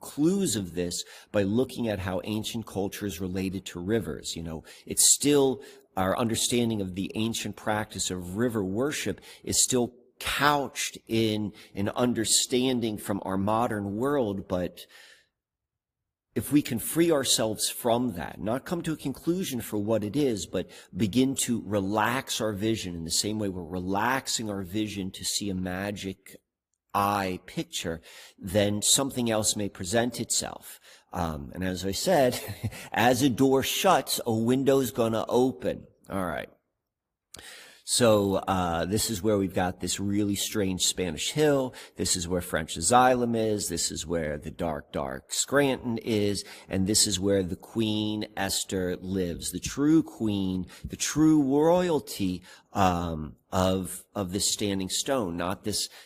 clues of this by looking at how ancient cultures related to rivers. You know, it's still our understanding of the ancient practice of river worship is still couched in an understanding from our modern world, but. If we can free ourselves from that, not come to a conclusion for what it is, but begin to relax our vision in the same way we're relaxing our vision to see a magic eye picture, then something else may present itself. Um, and as I said, as a door shuts, a window's gonna open. All right so uh, this is where we've got this really strange spanish hill this is where french asylum is this is where the dark dark scranton is and this is where the queen esther lives the true queen the true royalty um, of of this standing stone not this